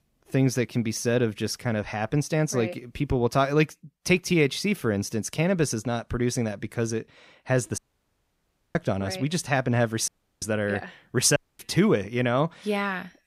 things that can be said of just kind of happenstance right. like people will talk like Take THC for instance. Cannabis is not producing that because it has the effect on us. Right. We just happen to have receptors that are yeah. receptive to it. You know. Yeah.